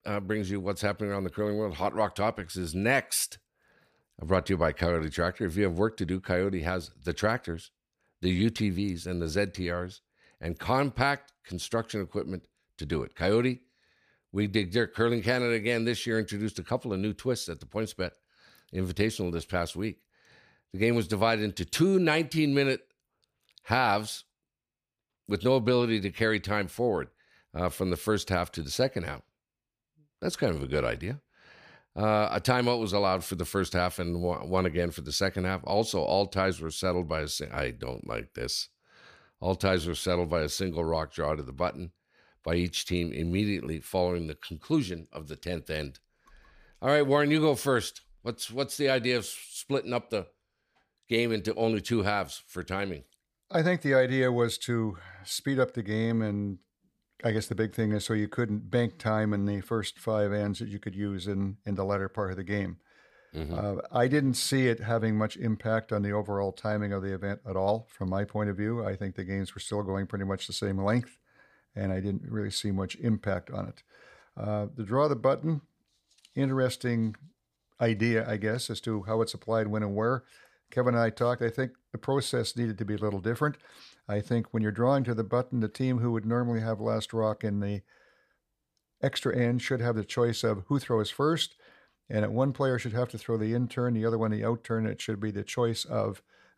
uh, brings you what's happening around the curling world hot rock topics is next i brought to you by coyote tractor if you have work to do coyote has the tractors the UTVs and the ZTr's and compact construction equipment to do it. Coyote, we dig dirt. Curling Canada again this year introduced a couple of new twists at the points bet the invitational this past week. The game was divided into two 19 minute halves with no ability to carry time forward uh, from the first half to the second half. That's kind of a good idea. Uh, a timeout was allowed for the first half and one again for the second half. Also, all ties were settled by a se- I don't like this all ties were settled by a single rock draw to the button by each team immediately following the conclusion of the tenth end alright warren you go first what's what's the idea of splitting up the game into only two halves for timing i think the idea was to speed up the game and i guess the big thing is so you couldn't bank time in the first five ends that you could use in in the latter part of the game Mm-hmm. Uh, I didn't see it having much impact on the overall timing of the event at all, from my point of view. I think the games were still going pretty much the same length, and I didn't really see much impact on it. Uh, the draw the button, interesting idea, I guess, as to how it's applied when and where. Kevin and I talked. I think the process needed to be a little different. I think when you're drawing to the button, the team who would normally have Last Rock in the extra end should have the choice of who throws first. And at one player should have to throw the in turn, the other one the out turn. It should be the choice of